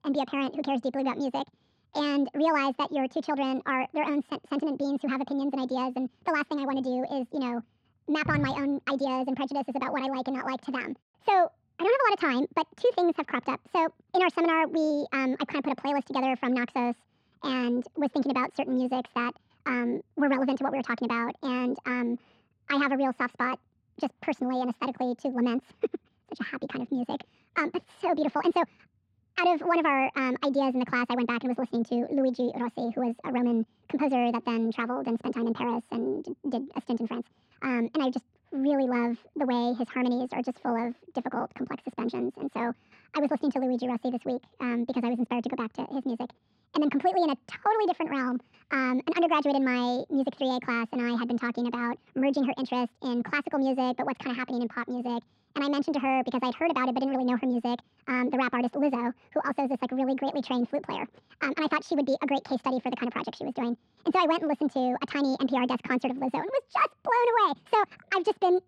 and be a parent who cares deeply about music and realize that your two children are their own sent- sentient beings who have opinions and ideas and the last thing i want to do is you know map on my own ideas and prejudices about what i like and not like to them so i don't have a lot of time but two things have cropped up so in our seminar, we um, I kind of put a playlist together from Noxos, and was thinking about certain musics that um, were relevant to what we were talking about. And um, I have a real soft spot, just personally and aesthetically, to laments—such a happy kind of music—but um, so beautiful. And so, out of one of our um, ideas in the class, I went back and was listening to Luigi Rossi, who was a Roman. Composer that then traveled and spent time in Paris and did a stint in France. Um, and I just really love the way his harmonies are just full of difficult, complex suspensions. And so I was listening to Luigi Rossi this week um, because I was inspired to go back to his music. And then, completely in a totally different realm, um, an undergraduate in my music 3A class and I had been talking about. Merging her interest in classical music, but what's kind of happening in pop music. And I mentioned to her, because I had heard about it, but didn't really know her music, um, the rap artist Lizzo, who also is this like really greatly trained flute player. Um, and I thought she would be a great case study for the kind of project she was doing. And so I went and listened to a tiny NPR desk concert of Lizzo and was just blown away. So I've just been.